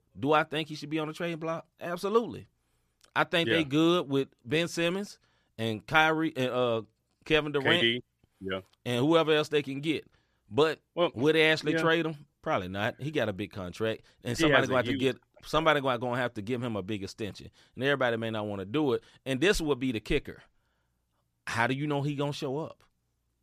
do I think he should be on the trade block? Absolutely. I think yeah. they good with Ben Simmons and Kyrie and uh, Kevin Durant KD. Yeah. and whoever else they can get. But well, would Ashley yeah. trade him? Probably not. He got a big contract, and somebody's going to get, somebody gonna, gonna have to give him a big extension. And everybody may not want to do it. And this would be the kicker. How do you know he's going to show up?